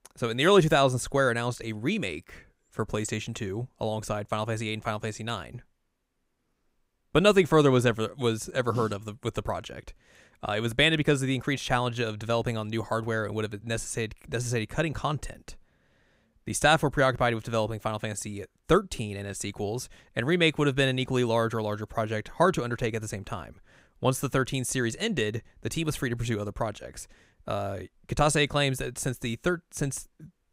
so in the early 2000s, Square announced a remake for PlayStation 2 alongside Final Fantasy 8 and Final Fantasy 9. But nothing further was ever was ever heard of the, with the project. Uh, it was abandoned because of the increased challenge of developing on new hardware and would have necessitated, necessitated cutting content. The staff were preoccupied with developing Final Fantasy XIII and its sequels, and remake would have been an equally large or larger project, hard to undertake at the same time. Once the XIII series ended, the team was free to pursue other projects. Uh, Katase claims that since the thir- since